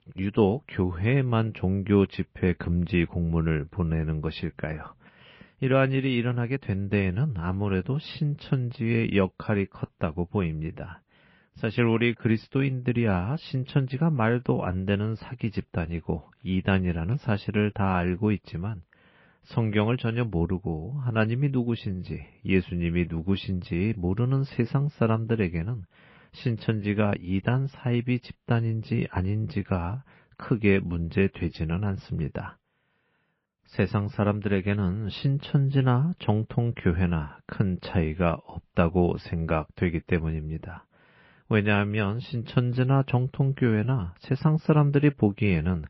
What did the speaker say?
유독 교회만 종교 집회 금지 공문을 보내는 것일까요? 이러한 일이 일어나게 된 데에는 아무래도 신천지의 역할이 컸다고 보입니다. 사실 우리 그리스도인들이야 신천지가 말도 안 되는 사기 집단이고 이단이라는 사실을 다 알고 있지만 성경을 전혀 모르고 하나님이 누구신지 예수님이 누구신지 모르는 세상 사람들에게는 신천지가 이단 사이비 집단인지 아닌지가 크게 문제 되지는 않습니다. 세상 사람들에게는 신천지나 정통 교회나 큰 차이가 없다고 생각되기 때문입니다. 왜냐하면 신천지나 정통교회나 세상 사람들이 보기에는